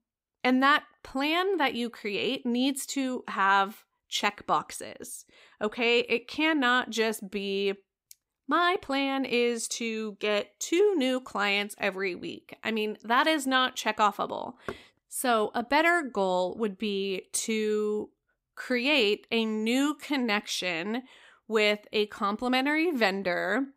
And that plan that you create needs to have checkboxes. Okay? It cannot just be my plan is to get two new clients every week. I mean, that is not check-offable. So, a better goal would be to create a new connection with a complimentary vendor